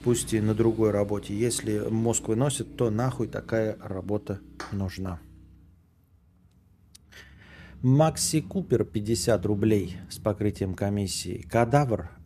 пусть и на другой работе. Если мозг выносит, то нахуй такая работа нужна. Макси Купер – 50 рублей с покрытием комиссии. Кадавр